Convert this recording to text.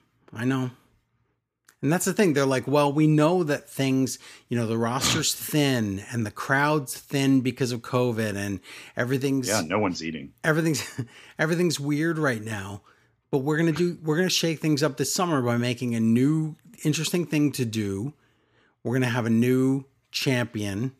I know, and that's the thing. They're like, well, we know that things you know the roster's thin and the crowd's thin because of COVID, and everything's yeah, no one's eating. Everything's everything's weird right now. But we're gonna do we're gonna shake things up this summer by making a new interesting thing to do we're going to have a new champion